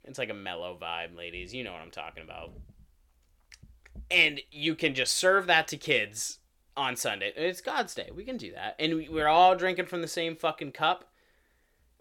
It's like a mellow vibe, ladies. You know what I'm talking about? And you can just serve that to kids on Sunday. It's God's Day. We can do that. And we're all drinking from the same fucking cup.